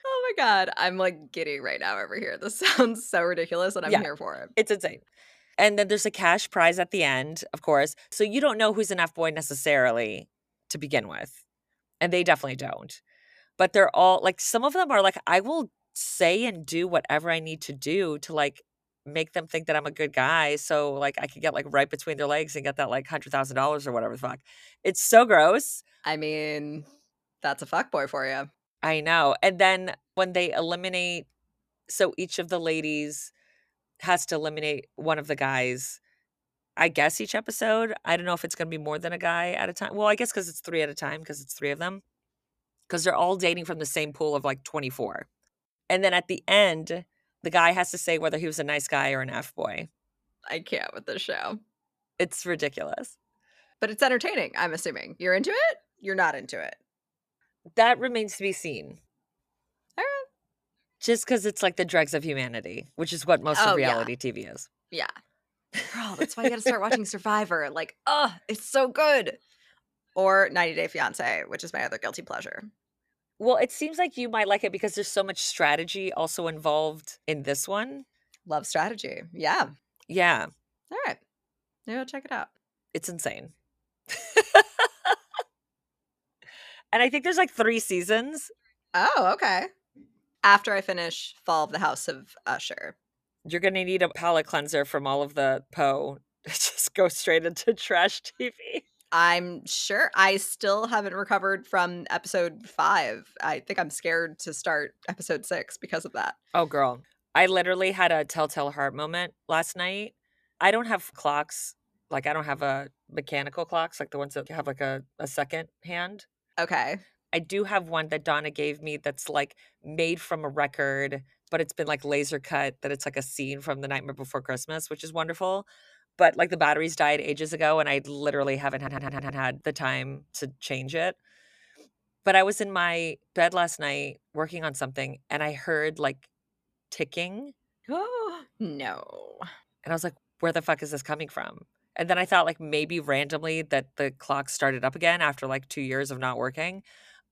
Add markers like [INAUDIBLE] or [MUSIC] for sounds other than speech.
God, I'm like giddy right now over here. This sounds so ridiculous, and I'm yeah, here for it. It's insane. And then there's a cash prize at the end, of course. So you don't know who's an f boy necessarily to begin with, and they definitely don't. But they're all like, some of them are like, I will say and do whatever I need to do to like make them think that I'm a good guy, so like I can get like right between their legs and get that like hundred thousand dollars or whatever the fuck. It's so gross. I mean, that's a fuck boy for you. I know. And then when they eliminate, so each of the ladies has to eliminate one of the guys, I guess, each episode. I don't know if it's going to be more than a guy at a time. Well, I guess because it's three at a time, because it's three of them, because they're all dating from the same pool of like 24. And then at the end, the guy has to say whether he was a nice guy or an F boy. I can't with this show. It's ridiculous. But it's entertaining, I'm assuming. You're into it, you're not into it. That remains to be seen. All right. Just because it's like the dregs of humanity, which is what most of reality TV is. Yeah. Girl, that's why you [LAUGHS] gotta start watching Survivor. Like, oh, it's so good. Or 90 Day Fiancé, which is my other guilty pleasure. Well, it seems like you might like it because there's so much strategy also involved in this one. Love strategy. Yeah. Yeah. All right. Maybe I'll check it out. It's insane. And I think there's like three seasons. Oh, okay. After I finish Fall of the House of Usher, you're gonna need a palate cleanser from all of the Poe. Just go straight into trash TV. I'm sure. I still haven't recovered from episode five. I think I'm scared to start episode six because of that. Oh, girl, I literally had a Telltale Heart moment last night. I don't have clocks, like I don't have a mechanical clocks, like the ones that have like a, a second hand. Okay. I do have one that Donna gave me that's like made from a record, but it's been like laser cut that it's like a scene from The Nightmare Before Christmas, which is wonderful. But like the batteries died ages ago and I literally haven't had the time to change it. But I was in my bed last night working on something and I heard like ticking. Oh, [GASPS] no. And I was like, where the fuck is this coming from? and then i thought like maybe randomly that the clock started up again after like two years of not working